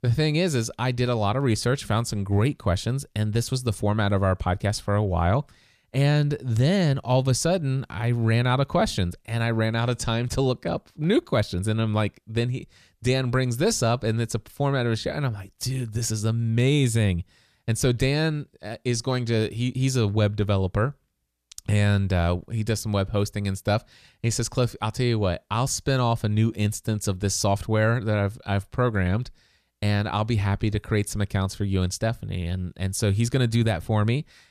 The thing is, is I did a lot of research, found some great questions, and this was the format of our podcast for a while. And then all of a sudden, I ran out of questions, and I ran out of time to look up new questions. And I'm like, then he Dan brings this up, and it's a format of a show, and I'm like, dude, this is amazing. And so Dan is going to he, he's a web developer. And uh, he does some web hosting and stuff. And he says, "Cliff, I'll tell you what. I'll spin off a new instance of this software that I've I've programmed, and I'll be happy to create some accounts for you and Stephanie. and And so he's going to do that for me.